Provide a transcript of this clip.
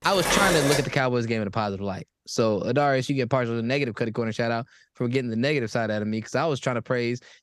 I, I was trying to look at the cowboys game in a positive light so adaris you get partial to the negative cutty corner shout out for getting the negative side out of me because i was trying to praise